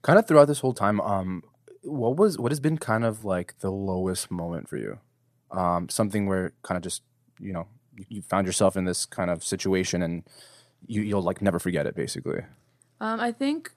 Kind of throughout this whole time, um, what was what has been kind of like the lowest moment for you? Um, something where kind of just you know you, you found yourself in this kind of situation and you you'll like never forget it. Basically, um, I think